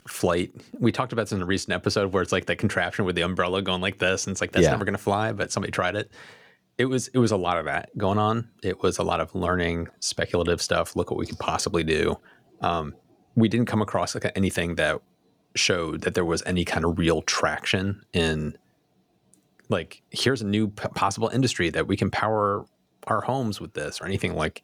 flight. We talked about this in a recent episode where it's like the contraption with the umbrella going like this, and it's like that's yeah. never gonna fly, but somebody tried it. It was it was a lot of that going on. It was a lot of learning, speculative stuff. Look what we could possibly do. Um, we didn't come across like anything that showed that there was any kind of real traction in like here's a new p- possible industry that we can power our homes with this or anything like